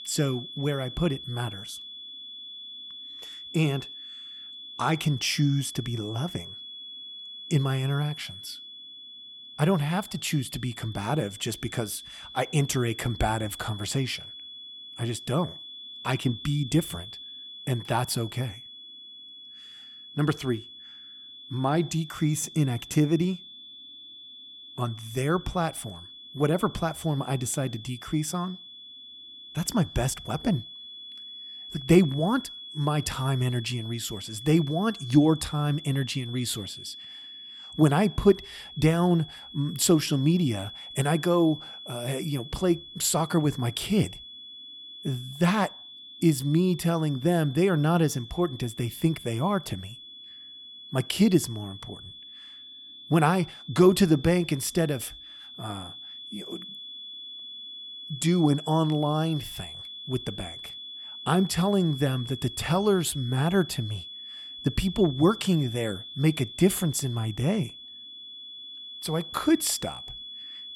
So where I put it matters, and. I can choose to be loving in my interactions. I don't have to choose to be combative just because I enter a combative conversation. I just don't. I can be different and that's okay. Number three, my decrease in activity on their platform, whatever platform I decide to decrease on, that's my best weapon. Like they want my time energy and resources they want your time energy and resources when i put down social media and i go uh, you know play soccer with my kid that is me telling them they are not as important as they think they are to me my kid is more important when i go to the bank instead of uh you know, do an online thing with the bank I'm telling them that the tellers matter to me. The people working there make a difference in my day. So I could stop,